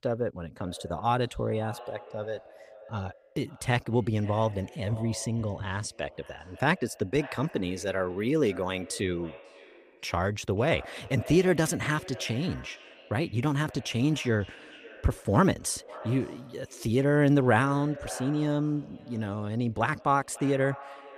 of it, when it comes to the auditory aspect of it, uh, it, tech will be involved in every single aspect of that. In fact, it's the big companies that are really going to charge the way. And theater doesn't have to change, right? You don't have to change your performance. You theater in the round, proscenium, you know, any black box theater.